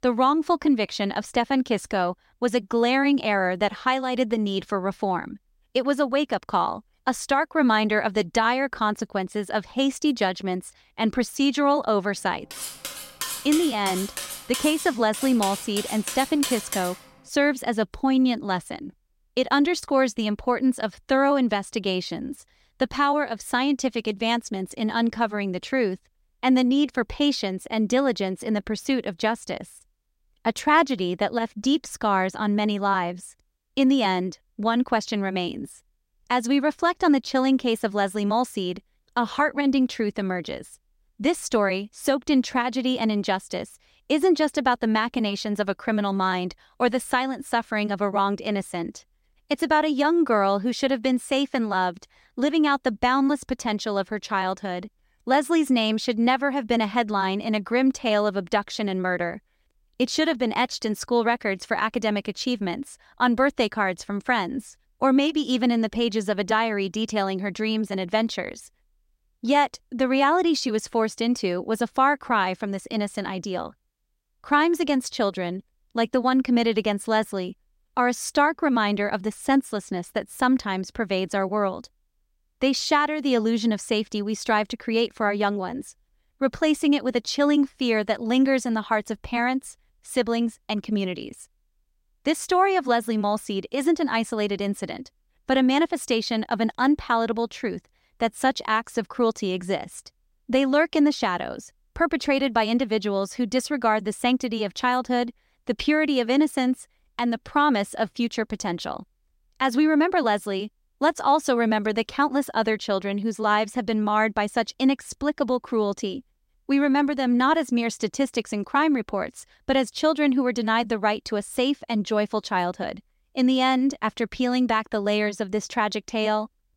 The wrongful conviction of Stefan Kisko was a glaring error that highlighted the need for reform. It was a wake up call, a stark reminder of the dire consequences of hasty judgments and procedural oversights. In the end, the case of Leslie Molseed and Stefan Kisko serves as a poignant lesson. It underscores the importance of thorough investigations, the power of scientific advancements in uncovering the truth, and the need for patience and diligence in the pursuit of justice. A tragedy that left deep scars on many lives. In the end, one question remains. As we reflect on the chilling case of Leslie Molseed, a heartrending truth emerges. This story, soaked in tragedy and injustice, isn't just about the machinations of a criminal mind or the silent suffering of a wronged innocent. It's about a young girl who should have been safe and loved, living out the boundless potential of her childhood. Leslie's name should never have been a headline in a grim tale of abduction and murder. It should have been etched in school records for academic achievements, on birthday cards from friends, or maybe even in the pages of a diary detailing her dreams and adventures. Yet, the reality she was forced into was a far cry from this innocent ideal. Crimes against children, like the one committed against Leslie, are a stark reminder of the senselessness that sometimes pervades our world. They shatter the illusion of safety we strive to create for our young ones, replacing it with a chilling fear that lingers in the hearts of parents. Siblings, and communities. This story of Leslie Molseed isn't an isolated incident, but a manifestation of an unpalatable truth that such acts of cruelty exist. They lurk in the shadows, perpetrated by individuals who disregard the sanctity of childhood, the purity of innocence, and the promise of future potential. As we remember Leslie, let's also remember the countless other children whose lives have been marred by such inexplicable cruelty. We remember them not as mere statistics and crime reports, but as children who were denied the right to a safe and joyful childhood. In the end, after peeling back the layers of this tragic tale,